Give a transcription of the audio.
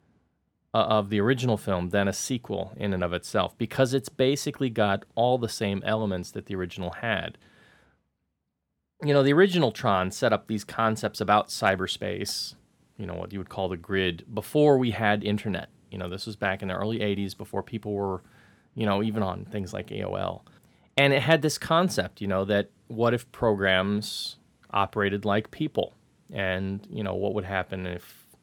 Of the original film than a sequel in and of itself, because it's basically got all the same elements that the original had. You know, the original Tron set up these concepts about cyberspace, you know, what you would call the grid, before we had internet. You know, this was back in the early 80s, before people were, you know, even on things like AOL. And it had this concept, you know, that what if programs operated like people? And, you know, what would happen if